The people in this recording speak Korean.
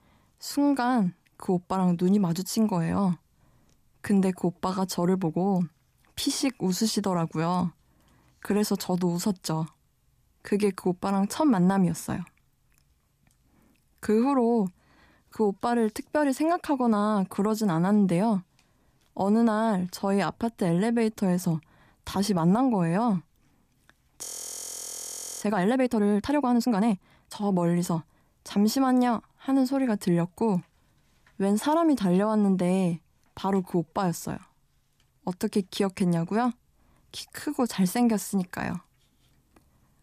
순간 그 오빠랑 눈이 마주친 거예요. 근데 그 오빠가 저를 보고 피식 웃으시더라고요. 그래서 저도 웃었죠. 그게 그 오빠랑 첫 만남이었어요. 그 후로 그 오빠를 특별히 생각하거나 그러진 않았는데요. 어느날 저희 아파트 엘리베이터에서 다시 만난 거예요. 제가 엘리베이터를 타려고 하는 순간에 저 멀리서 잠시만요! 하는 소리가 들렸고 웬 사람이 달려왔는데 바로 그 오빠였어요. 어떻게 기억했냐고요? 키 크고 잘생겼으니까요.